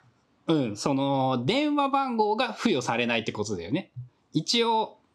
。うん、その電話番号が付与されないってことだよね。一応